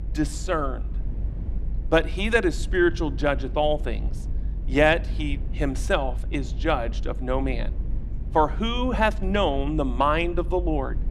discerned. But he that is spiritual judgeth all things, yet he himself is judged of no man. For who hath known the mind of the Lord